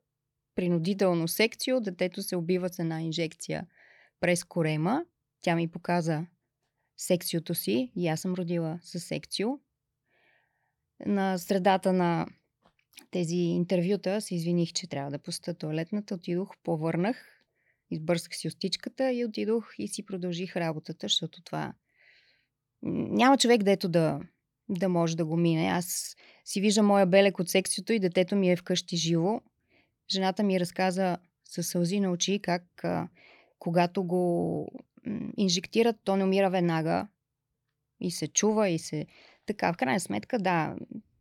принудително секцио, детето се убива с една инжекция през корема. Тя ми показа секциото си и аз съм родила с секцио. На средата на тези интервюта се извиних, че трябва да пусна туалетната, отидох, повърнах, избърсах си устичката и отидох и си продължих работата, защото това... Няма човек дето да, да може да го мине. Аз си вижда моя белек от секциото и детето ми е вкъщи живо. Жената ми разказа със сълзи на очи как когато го инжектират, то не умира веднага и се чува и се. Така, в крайна сметка, да,